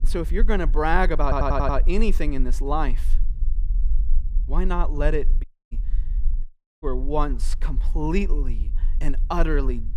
So, if you're going to brag about anything in this life, why not let it be that were once completely and utterly